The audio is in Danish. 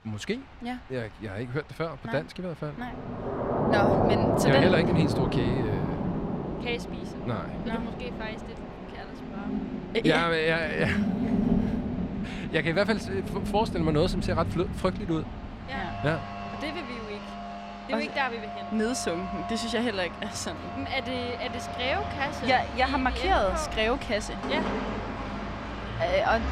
måske. Ja. Jeg, jeg, har ikke hørt det før, på Nej. dansk i hvert fald. Nej. Nå, men, så jeg den... er heller ikke en helt stor kage. Øh, kagespiser. Nej. Så det er måske faktisk lidt den forkerte at spørge på det her. Ja, ja. Men, ja, ja. Jeg kan i hvert fald forestille mig noget, som ser ret frygteligt ud. Ja. ja. Og det vil vi jo ikke. Det er og jo ikke der, og vi vil hen. Nedsunken. Det synes jeg heller ikke er sådan. Men er det, er det skrevekasse? Ja, jeg har markeret skrevekasse. Ja. Æh, og